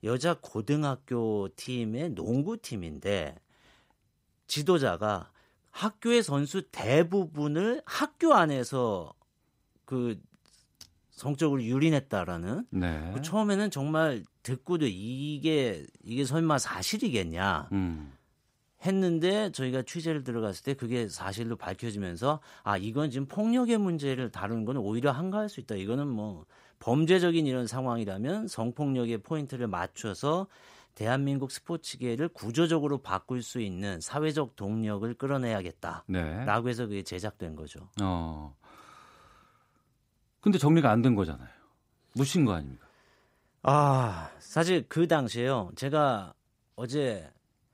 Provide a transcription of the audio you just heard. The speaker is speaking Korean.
여자 고등학교 팀의 농구팀인데 지도자가 학교의 선수 대부분을 학교 안에서 그성적을 유린했다라는 네. 그 처음에는 정말 듣고도 이게 이게 설마 사실이겠냐. 음. 했는데 저희가 취재를 들어갔을 때 그게 사실로 밝혀지면서 아 이건 지금 폭력의 문제를 다루는 거는 오히려 한가할 수 있다 이거는 뭐 범죄적인 이런 상황이라면 성폭력의 포인트를 맞춰서 대한민국 스포츠계를 구조적으로 바꿀 수 있는 사회적 동력을 끌어내야겠다라고 네. 해서 그게 제작된 거죠 어. 근데 정리가 안된 거잖아요 무신 거 아닙니까 아 사실 그 당시에요 제가 어제